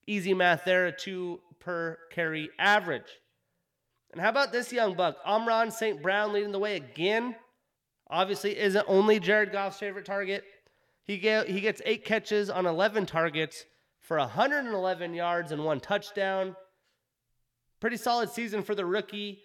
Easy math there, a two per carry average how about this young buck, Amran St. Brown leading the way again? Obviously, isn't only Jared Goff's favorite target. He, get, he gets eight catches on 11 targets for 111 yards and one touchdown. Pretty solid season for the rookie